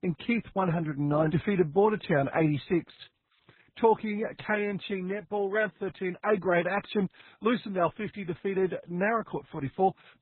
And Keith 109, defeated Bordertown 86. Talking KNT Netball, round 13, A grade action. Lucendale 50 defeated Narra 44.